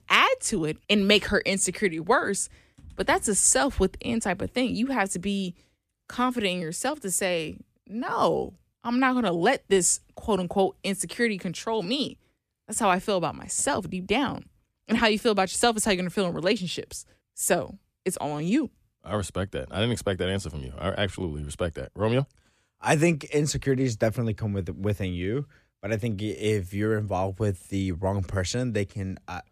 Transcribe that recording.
add to it and make her insecurity worse. But that's a self within type of thing. You have to be confident in yourself to say, no, I'm not gonna let this quote unquote insecurity control me. That's how I feel about myself deep down. And how you feel about yourself is how you're gonna feel in relationships so it's all on you i respect that i didn't expect that answer from you i absolutely respect that romeo i think insecurities definitely come with within you but i think if you're involved with the wrong person they can